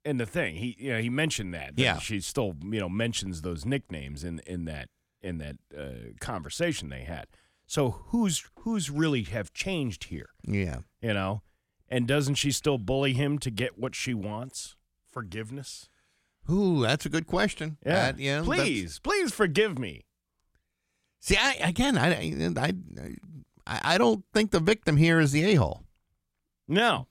And the thing he you know, he mentioned that, that yeah. she still you know mentions those nicknames in in that in that uh, conversation they had so who's who's really have changed here yeah you know and doesn't she still bully him to get what she wants forgiveness who that's a good question yeah. that, you know, please that's... please forgive me see I again I, I, I don't think the victim here is the a hole no